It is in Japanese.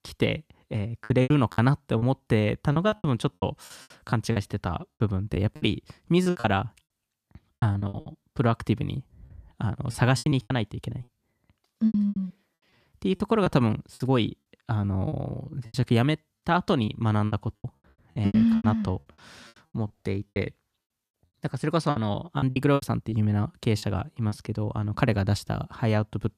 来て、えー、くれるのかなって思ってたのが多分ちょっと勘違いしてた部分でやっぱり自らあのプロアクティブに。あの探しに行かないといけないいいとけっていうところが多分すごい電車役辞めた後に学んだこと、うんえー、かなと思っていてだからそれこそあのアンディ・グローブさんっていう有名な経営者がいますけどあの彼が出したハイアウトプ